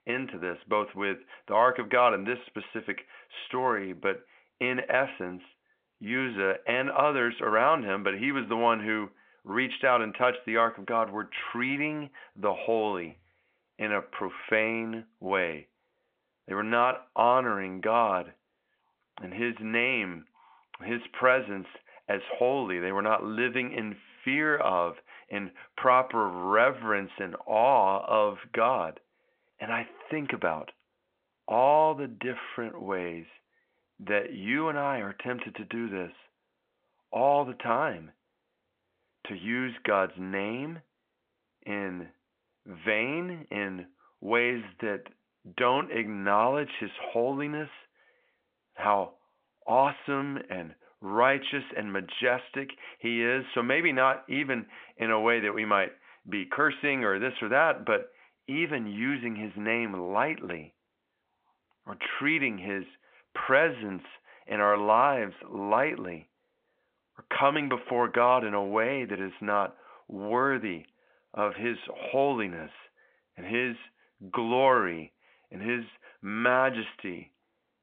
into this both with the ark of god and this specific story but in essence uzzah and others around him but he was the one who Reached out and touched the ark of God, were treating the holy in a profane way. They were not honoring God and his name, his presence as holy. They were not living in fear of, in proper reverence and awe of God. And I think about all the different ways that you and I are tempted to do this all the time. To use God's name in vain, in ways that don't acknowledge his holiness, how awesome and righteous and majestic he is. So maybe not even in a way that we might be cursing or this or that, but even using his name lightly or treating his presence in our lives lightly. Coming before God in a way that is not worthy of His holiness and His glory and His majesty,